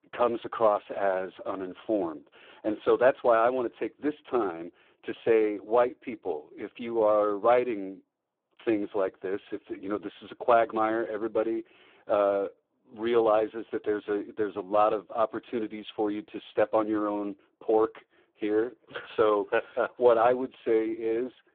comes across as uninformed and so that's why i want to take this time to say white people if you are writing things like this if you know this is a quagmire everybody uh, realizes that there's a there's a lot of opportunities for you to step on your own pork here. So what I would say is